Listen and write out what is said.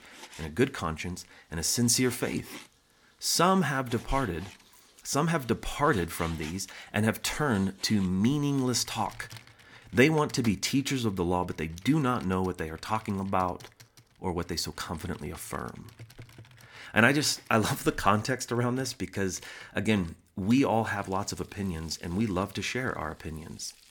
and a good conscience and a sincere faith. Some have departed. Some have departed from these and have turned to meaningless talk. They want to be teachers of the law, but they do not know what they are talking about or what they so confidently affirm. And I just, I love the context around this because, again, we all have lots of opinions and we love to share our opinions.